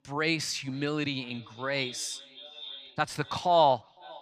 humility and grace that's the call